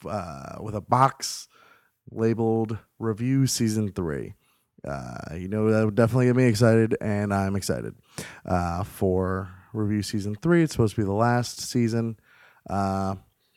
with a box labeled Review Season 3. Uh, you know, that would definitely get me excited, and I'm excited uh, for Review Season 3. It's supposed to be the last season, uh,